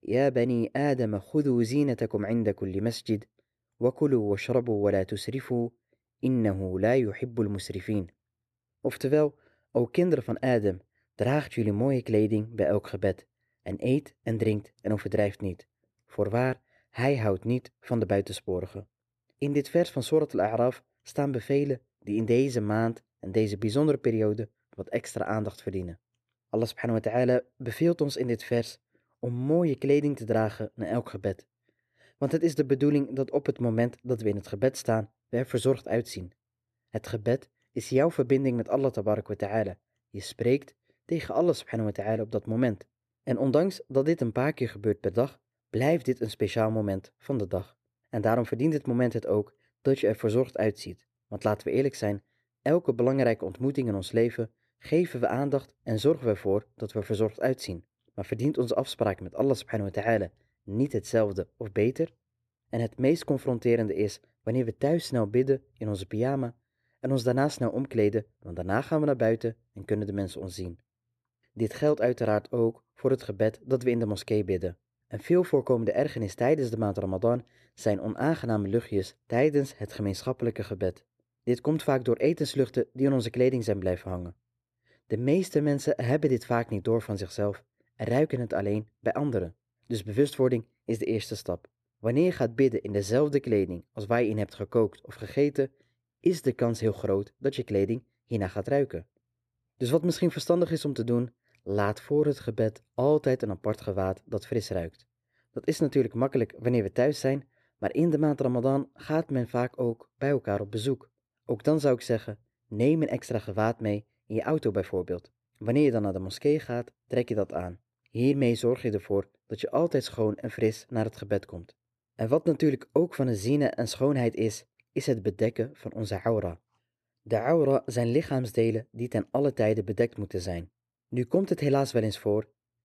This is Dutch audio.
يا بني آدم خذوا زينتكم عند كل مسجد وكلوا واشربوا ولا تسرفوا إنه لا يحب المسرفين أو تفاو أو كندر فن آدم دراغت جولي موهي كليدين بأوك En eet en drinkt en overdrijft niet. Voorwaar, hij houdt niet van de buitensporigen. In dit vers van Surat al-A'raf staan bevelen die in deze maand en deze bijzondere periode wat extra aandacht verdienen. Allah wa ta'ala beveelt ons in dit vers om mooie kleding te dragen na elk gebed. Want het is de bedoeling dat op het moment dat we in het gebed staan, we verzorgd uitzien. Het gebed is jouw verbinding met Allah. Wa ta'ala. Je spreekt tegen Allah wa ta'ala op dat moment. En ondanks dat dit een paar keer gebeurt per dag, blijft dit een speciaal moment van de dag. En daarom verdient dit moment het ook dat je er verzorgd uitziet. Want laten we eerlijk zijn: elke belangrijke ontmoeting in ons leven geven we aandacht en zorgen we ervoor dat we verzorgd uitzien. Maar verdient onze afspraak met Allah wa ta'ala niet hetzelfde of beter? En het meest confronterende is wanneer we thuis snel bidden in onze pyjama en ons daarna snel omkleden, want daarna gaan we naar buiten en kunnen de mensen ons zien. Dit geldt uiteraard ook. ...voor het gebed dat we in de moskee bidden. Een veel voorkomende ergernis tijdens de maand Ramadan... ...zijn onaangename luchtjes tijdens het gemeenschappelijke gebed. Dit komt vaak door etensluchten die in onze kleding zijn blijven hangen. De meeste mensen hebben dit vaak niet door van zichzelf... ...en ruiken het alleen bij anderen. Dus bewustwording is de eerste stap. Wanneer je gaat bidden in dezelfde kleding als waar je in hebt gekookt of gegeten... ...is de kans heel groot dat je kleding hierna gaat ruiken. Dus wat misschien verstandig is om te doen... Laat voor het gebed altijd een apart gewaad dat fris ruikt. Dat is natuurlijk makkelijk wanneer we thuis zijn, maar in de maand Ramadan gaat men vaak ook bij elkaar op bezoek. Ook dan zou ik zeggen, neem een extra gewaad mee in je auto bijvoorbeeld. Wanneer je dan naar de moskee gaat, trek je dat aan. Hiermee zorg je ervoor dat je altijd schoon en fris naar het gebed komt. En wat natuurlijk ook van een zine en schoonheid is, is het bedekken van onze aura. De aura zijn lichaamsdelen die ten alle tijde bedekt moeten zijn. Nu komt het helaas wel eens voor,